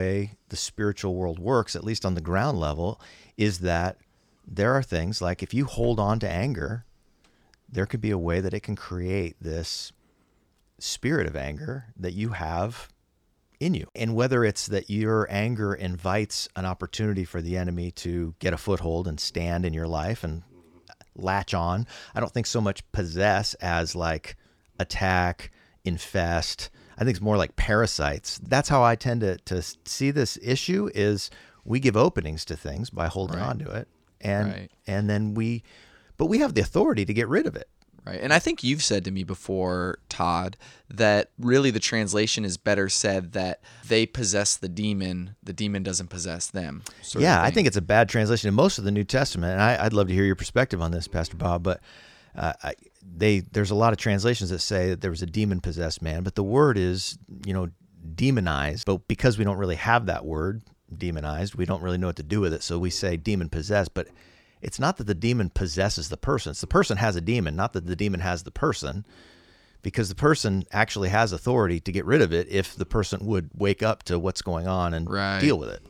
the spiritual world works at least on the ground level is that there are things like if you hold on to anger there could be a way that it can create this spirit of anger that you have in you and whether it's that your anger invites an opportunity for the enemy to get a foothold and stand in your life and latch on i don't think so much possess as like attack infest i think it's more like parasites that's how i tend to to see this issue is we give openings to things by holding right. on to it and right. and then we but we have the authority to get rid of it, right? And I think you've said to me before, Todd, that really the translation is better said that they possess the demon; the demon doesn't possess them. Yeah, I think it's a bad translation in most of the New Testament, and I, I'd love to hear your perspective on this, Pastor Bob. But uh, I, they, there's a lot of translations that say that there was a demon-possessed man, but the word is, you know, demonized. But because we don't really have that word, demonized, we don't really know what to do with it, so we say demon-possessed. But it's not that the demon possesses the person; it's the person has a demon, not that the demon has the person, because the person actually has authority to get rid of it if the person would wake up to what's going on and right. deal with it.